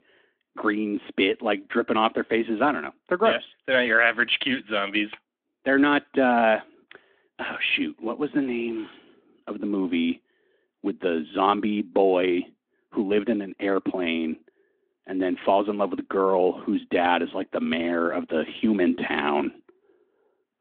green spit like dripping off their faces. I don't know. They're gross. Yeah, they're not your average cute zombies. They're not, uh, oh shoot. What was the name of the movie with the zombie boy who lived in an airplane and then falls in love with a girl whose dad is like the mayor of the human town?